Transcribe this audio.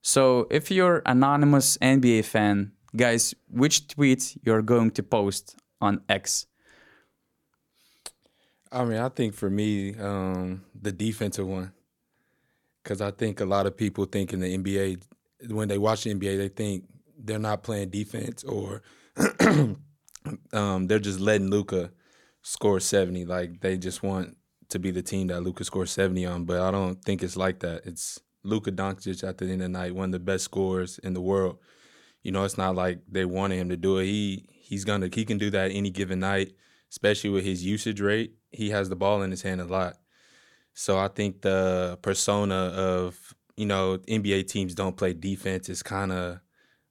so if you're anonymous nba fan guys which tweet you're going to post on x i mean i think for me um, the defensive one because i think a lot of people think in the nba when they watch the nba they think they're not playing defense or um, they're just letting Luka score 70. Like they just want to be the team that Luca scores 70 on. But I don't think it's like that. It's Luka Doncic at the end of the night, one of the best scores in the world. You know, it's not like they wanted him to do it. He he's gonna he can do that any given night, especially with his usage rate. He has the ball in his hand a lot. So I think the persona of, you know, NBA teams don't play defense is kind of